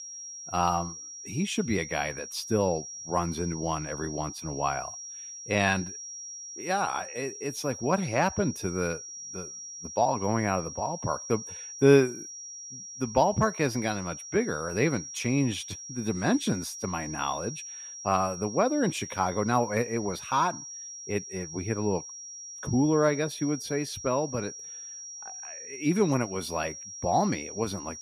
Um, he should be a guy that still runs into one every once in a while. And yeah, it, it's like what happened to the the the ball going out of the ballpark. the the The ballpark hasn't gotten much bigger. They haven't changed the dimensions, to my knowledge. Uh, the weather in Chicago now it, it was hot. It it we hit a little cooler, I guess you would say spell, but it. Even when it was like balmy, it wasn't like